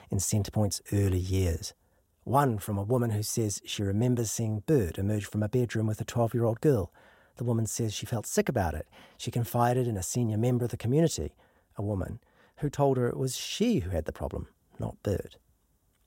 in Centrepoint's early years. One from a woman who says she remembers seeing Bert emerge from a bedroom with a 12 year old girl. The woman says she felt sick about it. She confided in a senior member of the community, a woman, who told her it was she who had the problem, not Bert.